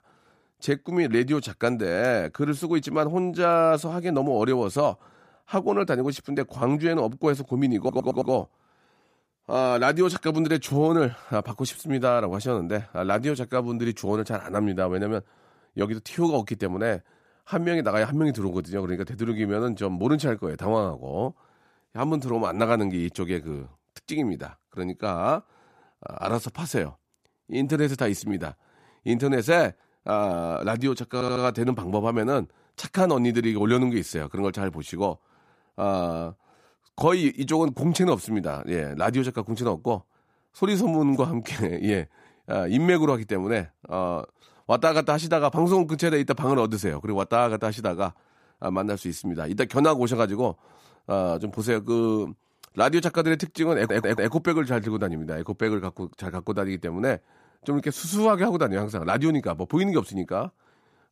제 꿈이 라디오 작가인데 글을 쓰고 있지만 혼자서 하기 너무 어려워서 학원을 다니고 싶은데 광주에는 없고 해서 고민이고 아 라디오 작가분들의 조언을 아, 받고 싶습니다라고 하셨는데 아, 라디오 작가분들이 조언을 잘안 합니다 왜냐면 여기도 티오가 없기 때문에 한 명이 나가야 한 명이 들어오거든요. 그러니까 되도록이면좀 모른 체할 거예요. 당황하고 한번 들어오면 안 나가는 게이쪽의그 특징입니다. 그러니까 어, 알아서 파세요. 인터넷에 다 있습니다. 인터넷에 어, 라디오 작가가 되는 방법 하면은 착한 언니들이 올려놓은 게 있어요. 그런 걸잘 보시고 아 어, 거의 이쪽은 공채는 없습니다. 예 라디오 작가 공채는 없고 소리소문과 함께 예 인맥으로 하기 때문에 어 왔다 갔다 하시다가 방송 근처에 있다 방을 얻으세요. 그리고 왔다 갔다 하시다가 만날 수 있습니다. 이따 견학 오셔가지고, 아좀 보세요. 그, 라디오 작가들의 특징은 에코백을 잘 들고 다닙니다. 에코백을 갖고, 잘 갖고 다니기 때문에 좀 이렇게 수수하게 하고 다녀요. 항상. 라디오니까. 뭐, 보이는 게 없으니까.